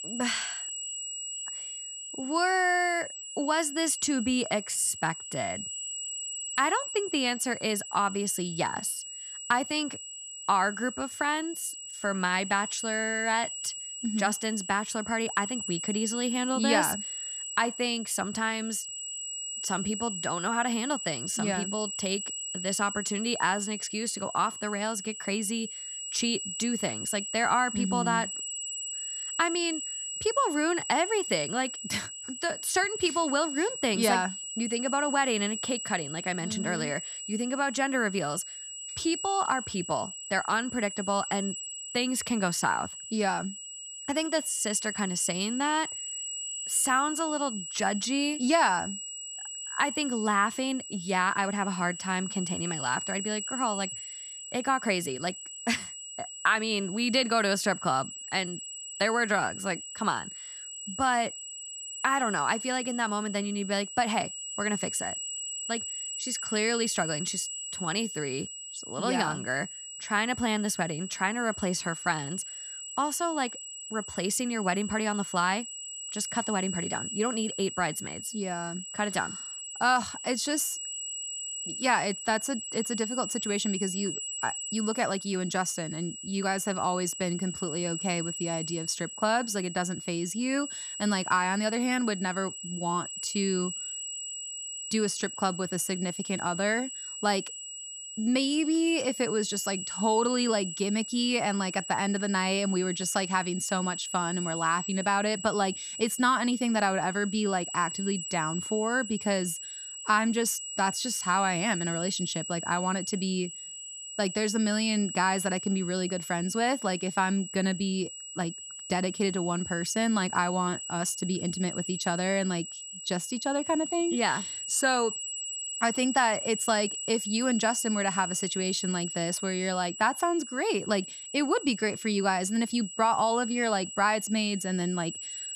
were was this to be expected? I don't think the answer is obviously yes. I think our group of friends for my bachelorette, mm-hmm. Justin's bachelor party, I think we could easily handle this. Yeah. I think sometimes some people don't know how to handle things. Some yeah. people take this opportunity as an excuse to go off the rails, get crazy cheat do things like there are people mm-hmm. that i mean people ruin everything like the, certain people will ruin things yeah like, you think about a wedding and a cake cutting like i mentioned mm-hmm. earlier you think about gender reveals people are people they're unpredictable and things can go south yeah i think the sister kind of saying that sounds a little judgy yeah i think laughing yeah i would have a hard time containing my laughter i'd be like girl like it got crazy like I mean, we did go to a strip club and there were drugs. Like, come on. But I don't know. I feel like in that moment, then you need to be like, but hey, we're going to fix it. Like, she's clearly struggling. She's 23, she's a little yeah. younger, trying to plan this wedding, trying to replace her friends. Also, like, replacing your wedding party on the fly, just cut the wedding party down. You don't need eight bridesmaids. Yeah. Cut it down. Oh, it's just yeah, it's that's a it's a difficult situation because you you look at like you and Justin, and you guys have always been completely okay with the idea of strip clubs. Like it doesn't phase you. And like I, on the other hand, would never want to do a strip club with a significant other. like maybe if it was just like totally like gimmicky and like at the end of the night and we were just like having so much fun and we're laughing about it. But like it's not anything that I would ever be like actively down for because, I'm just, that's just how I am in a relationship. Like, I want it to be like, there's a million guys that I can be really good friends with. Like, if I'm gonna be like dedicated to one person, like, I want us to be intimate with each other and like just each other kind of thing. Yeah. So, I think that it's like, if you and Justin were to have a situation like this where you're like, that sounds great, like, it would be great for you guys. And then if you brought all of your like bridesmaids and then like,